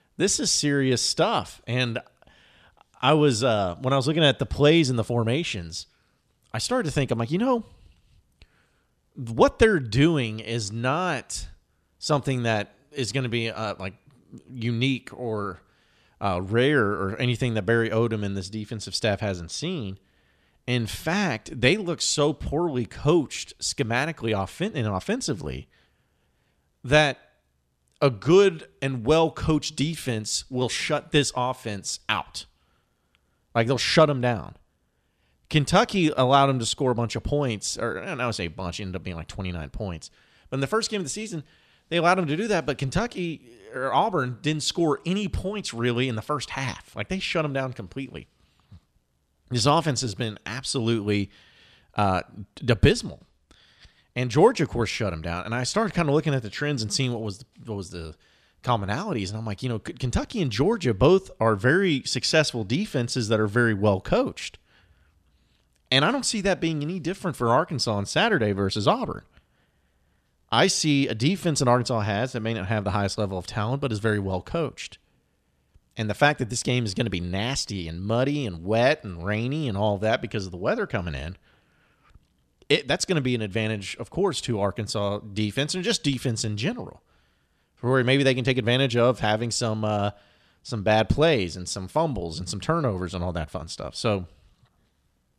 this is serious stuff and I was, uh, when I was looking at the plays and the formations, I started to think, I'm like, you know, what they're doing is not something that is going to be uh, like unique or uh, rare or anything that Barry Odom and this defensive staff hasn't seen. In fact, they look so poorly coached schematically off- and offensively that a good and well coached defense will shut this offense out. Like, they'll shut him down. Kentucky allowed him to score a bunch of points, or and I would say a bunch. ended up being like 29 points. But in the first game of the season, they allowed him to do that. But Kentucky or Auburn didn't score any points really in the first half. Like, they shut him down completely. His offense has been absolutely uh, d- abysmal. And Georgia, of course, shut him down. And I started kind of looking at the trends and seeing what was the. What was the commonalities and I'm like, you know, Kentucky and Georgia both are very successful defenses that are very well coached. And I don't see that being any different for Arkansas on Saturday versus Auburn. I see a defense in Arkansas has that may not have the highest level of talent, but is very well coached. And the fact that this game is going to be nasty and muddy and wet and rainy and all that because of the weather coming in, it, that's going to be an advantage, of course, to Arkansas defense and just defense in general. Where maybe they can take advantage of having some uh, some bad plays and some fumbles and some turnovers and all that fun stuff. So,